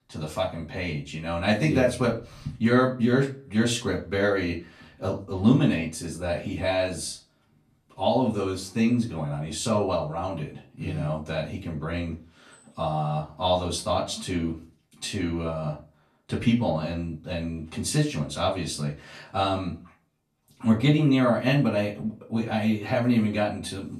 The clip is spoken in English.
to the fucking page you know and i think yeah. that's what your your your script barry illuminates is that he has all of those things going on. He's so well-rounded, you mm-hmm. know, that he can bring, uh, all those thoughts to, to, uh, to people and, and constituents, obviously. Um, we're getting near our end, but I, we, I haven't even gotten to